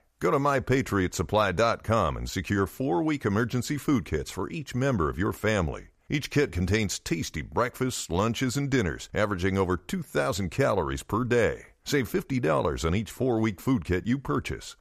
Go to MyPatriotsupply.com and secure four week emergency food kits for each member of your family. Each kit contains tasty breakfasts, lunches, and dinners, averaging over 2,000 calories per day. Save $50 on each four week food kit you purchase,